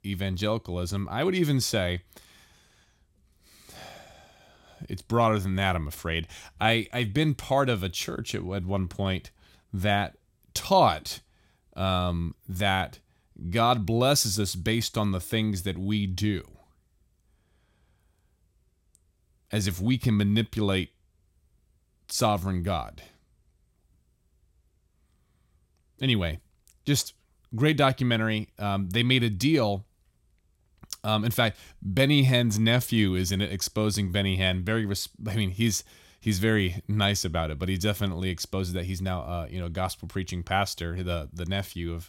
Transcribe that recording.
evangelicalism. I would even say it's broader than that, I'm afraid. I, I've been part of a church at one point that taught um, that God blesses us based on the things that we do, as if we can manipulate sovereign God. Anyway, just great documentary. Um, they made a deal. Um, in fact, Benny Hinn's nephew is in it, exposing Benny Hinn. Very, res- I mean, he's he's very nice about it, but he definitely exposes that he's now uh, you know gospel preaching pastor, the the nephew of,